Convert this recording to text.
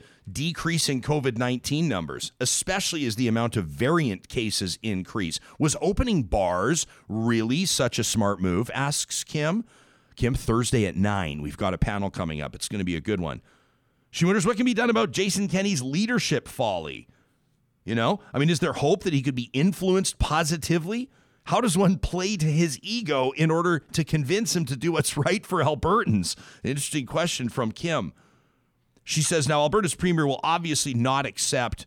decreasing COVID-19 numbers, especially as the amount of variant cases increase? Was opening bars really such a smart move? asks Kim. Kim Thursday at 9. We've got a panel coming up. It's going to be a good one. She wonders what can be done about Jason Kenny's leadership folly. You know? I mean, is there hope that he could be influenced positively? How does one play to his ego in order to convince him to do what's right for Albertans? An interesting question from Kim. She says Now, Alberta's premier will obviously not accept